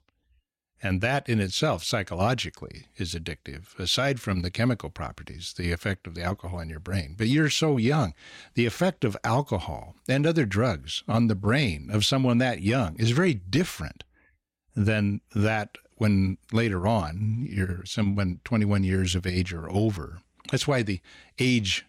and that in itself psychologically is addictive, aside from the chemical properties, the effect of the alcohol on your brain. But you're so young. The effect of alcohol and other drugs on the brain of someone that young is very different than that when later on you're someone 21 years of age or over. That's why the age